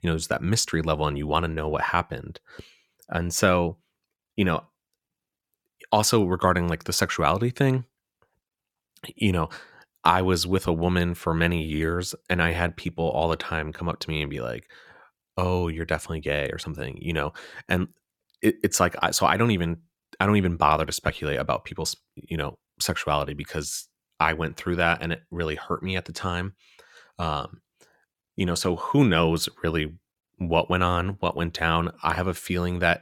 you know there's that mystery level and you want to know what happened and so you know also regarding like the sexuality thing you know i was with a woman for many years and i had people all the time come up to me and be like oh you're definitely gay or something you know and it, it's like I, so i don't even i don't even bother to speculate about people's you know sexuality because i went through that and it really hurt me at the time um you know so who knows really what went on, what went down. I have a feeling that